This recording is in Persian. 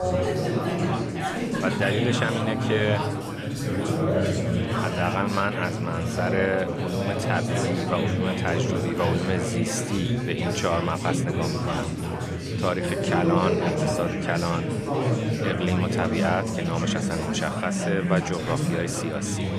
و دلیلش هم اینه که حداقل من از منظر علوم طبیعی و علوم تجربی و علوم زیستی به این چهار مپس نگاه میکنم تاریخ کلان اقتصاد کلان اقلیم و طبیعت که نامش اصلا مشخصه و جغرافی های سیاسی